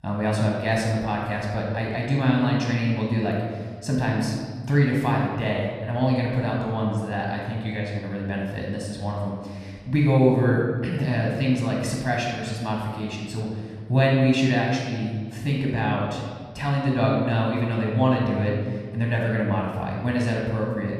Um, we also have guests on the podcast, but I, I do my online training. And we'll do like sometimes three to five a day, and I'm only going to put out the ones that I think you guys are going to really benefit. And this is one of them. We go over uh, things like suppression versus modification. So, when we should actually think about telling the dog no, even though they want to do it and they're never going to modify. When is that